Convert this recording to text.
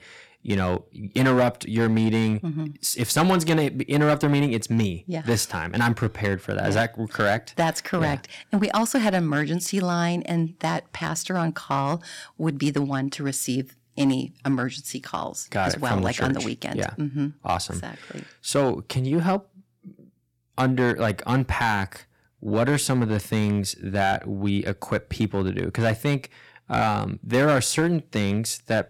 you know, interrupt your meeting. Mm-hmm. If someone's going to interrupt their meeting, it's me yeah. this time, and I'm prepared for that. Yeah. Is that correct? That's correct. Yeah. And we also had an emergency line, and that pastor on call would be the one to receive any emergency calls Got as it, well, like the on the weekend. Yeah, mm-hmm. awesome. Exactly. So, can you help under like unpack what are some of the things that we equip people to do? Because I think. Um, there are certain things that